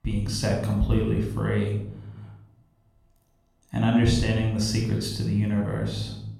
being set completely free, and understanding the secrets to the universe,